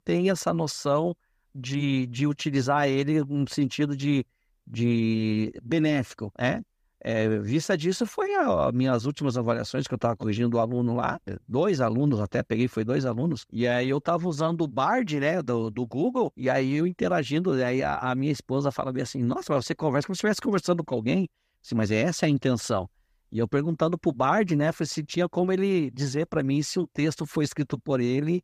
tem essa noção de, de utilizar ele no sentido de, de benéfico, é é, vista disso, foi as minhas últimas avaliações que eu estava corrigindo o um aluno lá. Dois alunos, até peguei, foi dois alunos. E aí eu estava usando o Bard, né, do, do Google. E aí eu interagindo, e aí a, a minha esposa fala assim: Nossa, mas você conversa como se eu estivesse conversando com alguém. Sim, mas essa é a intenção. E eu perguntando pro Bard, né, foi se tinha como ele dizer para mim se o texto foi escrito por ele